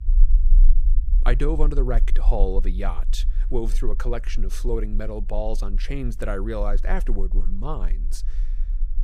I dove under the wrecked hull of a yacht, wove through a collection of floating metal balls on chains that I realized afterward were mines.